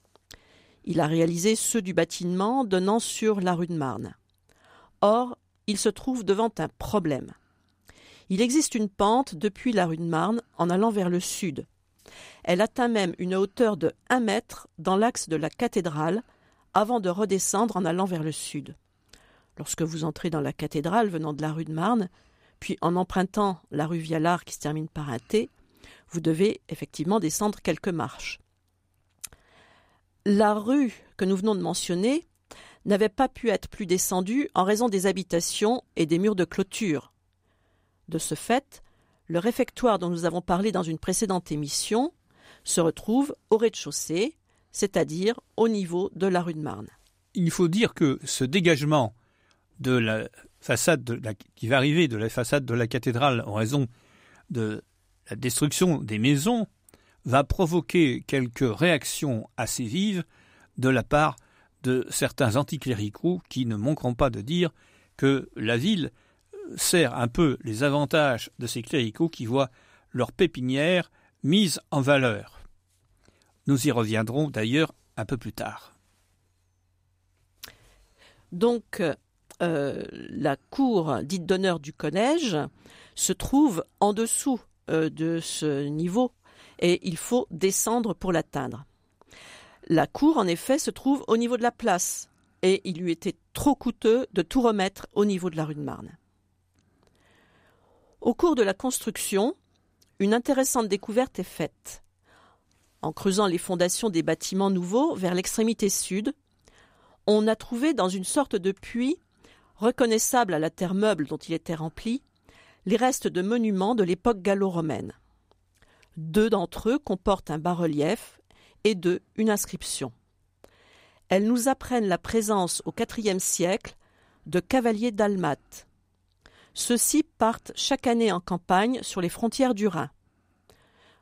Il a réalisé ceux du bâtiment donnant sur la rue de Marne. Or, il se trouve devant un problème. Il existe une pente depuis la rue de Marne en allant vers le sud. Elle atteint même une hauteur de 1 mètre dans l'axe de la cathédrale avant de redescendre en allant vers le sud. Lorsque vous entrez dans la cathédrale venant de la rue de Marne, puis en empruntant la rue Vialard qui se termine par un T, vous devez effectivement descendre quelques marches. La rue que nous venons de mentionner, n'avait pas pu être plus descendu en raison des habitations et des murs de clôture. De ce fait, le réfectoire dont nous avons parlé dans une précédente émission se retrouve au rez-de-chaussée, c'est-à-dire au niveau de la rue de Marne. Il faut dire que ce dégagement de la façade de la, qui va arriver de la façade de la cathédrale en raison de la destruction des maisons va provoquer quelques réactions assez vives de la part de certains anticléricaux qui ne manqueront pas de dire que la ville sert un peu les avantages de ces cléricaux qui voient leur pépinière mise en valeur. Nous y reviendrons d'ailleurs un peu plus tard. Donc euh, la cour dite d'honneur du collège se trouve en dessous euh, de ce niveau et il faut descendre pour l'atteindre. La cour, en effet, se trouve au niveau de la place et il lui était trop coûteux de tout remettre au niveau de la rue de Marne. Au cours de la construction, une intéressante découverte est faite. En creusant les fondations des bâtiments nouveaux vers l'extrémité sud, on a trouvé dans une sorte de puits reconnaissable à la terre meuble dont il était rempli les restes de monuments de l'époque gallo-romaine. Deux d'entre eux comportent un bas-relief et de « une inscription ». Elles nous apprennent la présence, au IVe siècle, de cavaliers d'almates. Ceux-ci partent chaque année en campagne sur les frontières du Rhin.